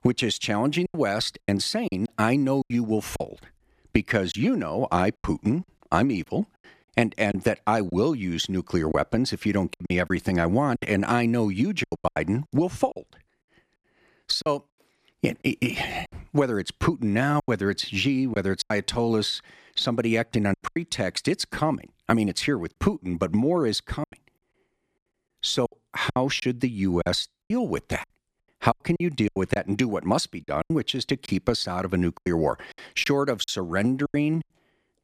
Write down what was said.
which is challenging the West and saying, "I know you will fold. Because you know, I Putin, I'm evil. And, and that I will use nuclear weapons if you don't give me everything I want. And I know you, Joe Biden, will fold. So whether it's Putin now, whether it's Xi, whether it's Ayatollah, somebody acting on pretext, it's coming. I mean, it's here with Putin, but more is coming. So how should the U.S. deal with that? How can you deal with that and do what must be done, which is to keep us out of a nuclear war? Short of surrendering